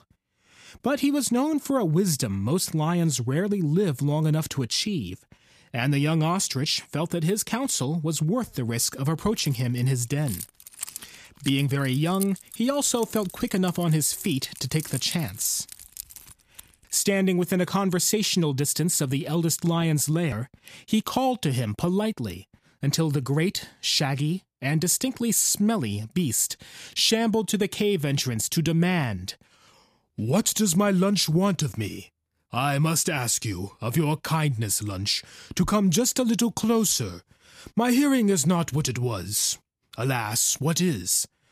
But he was known for a wisdom most lions rarely live long enough to achieve, and the young ostrich felt that his counsel was worth the risk of approaching him in his den. Being very young, he also felt quick enough on his feet to take the chance. Standing within a conversational distance of the eldest lion's lair, he called to him politely until the great, shaggy, and distinctly smelly beast shambled to the cave entrance to demand, What does my lunch want of me? I must ask you, of your kindness, Lunch, to come just a little closer. My hearing is not what it was alas! what is?